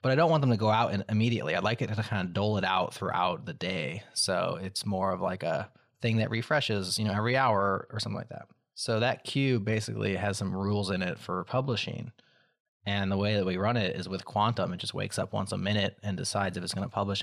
but i don't want them to go out and immediately i'd like it to kind of dole it out throughout the day so it's more of like a thing that refreshes you know every hour or something like that so that queue basically has some rules in it for publishing and the way that we run it is with quantum it just wakes up once a minute and decides if it's going to